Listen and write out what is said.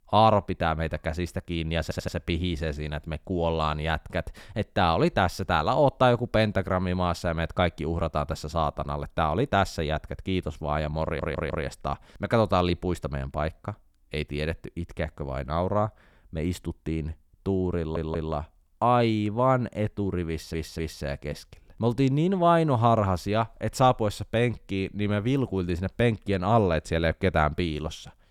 Aaro pitää meitä käsistä kiinni ja se pihisee siinä, että me kuollaan jätkät. Että tää oli tässä, täällä ottaa joku pentagrammi maassa ja meidät kaikki uhrataan tässä saatanalle. Tää oli tässä jätkät, kiitos vaan ja morjesta. Me katsotaan lipuista meidän paikka. Ei tiedetty itkeäkö vai nauraa. Me istuttiin tuurilla aivan eturivissä ja keskellä. Me oltiin niin vainoharhasia, että saapuessa penkkiin, niin me vilkuiltiin sinne penkkien alle, että siellä ei ole ketään piilossa